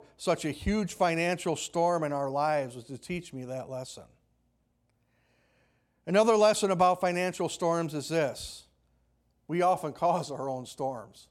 such a huge financial storm in our lives was to teach me that lesson. Another lesson about financial storms is this we often cause our own storms.